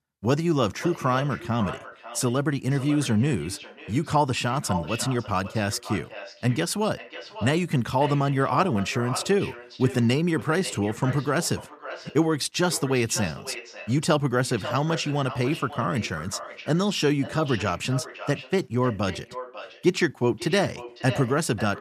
Whether you love true crime or comedy, celebrity interviews or news, you call the shots on what's in your podcast queue. And guess what? Now you can call them on your auto insurance too, with the name your price tool from Progressive. It works just the way it sounds. You tell Progressive how much you want to pay for car insurance, and they'll show you coverage options that fit your budget. Get your quote today at